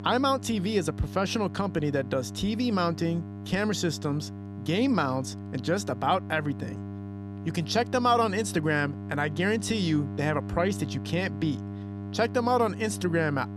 iMount TV is a professional company that does TV mounting, camera systems, game mounts, and just about everything. You can check them out on Instagram, and I guarantee you they have a price that you can't beat. Check them out on Instagram at